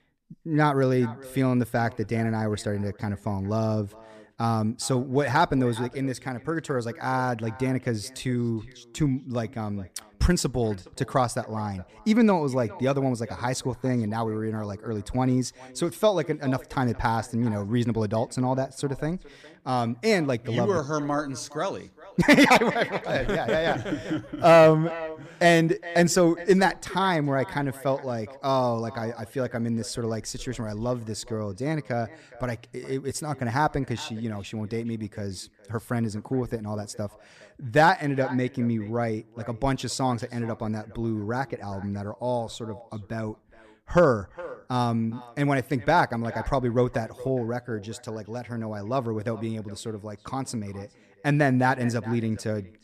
not really feeling the fact that Dan and I were starting to kind of fall in love. Um, so what happened though was like in this kind of purgatory, I was like, ah, like Danica's too, too like um, principled to cross that line. Even though it was like the other one was like a high school thing, and now we were in our like early twenties, so it felt like an- enough time had passed and you know reasonable adults and all that sort of thing. Um, and like the you were of- her Martin Scully, yeah, yeah, yeah. yeah. Um, and and so in that time where I kind of felt like oh like I, I feel like I'm in this sort of like situation where I love this girl Danica but I it, it's not going to happen cuz she you know she won't date me because her friend isn't cool with it and all that stuff. That ended up making me write like a bunch of songs that ended up on that blue racket album that are all sort of about her. Um and when I think back I'm like I probably wrote that whole record just to like let her know I love her without being able to sort of like consummate it and then that ends up leading to